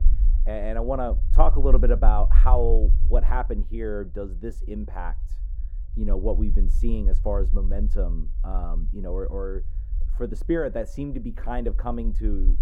and I want to talk a little bit about how what happened here does this impact. You know what we've been seeing as far as momentum, um, you know, or, or for the spirit that seemed to be kind of coming to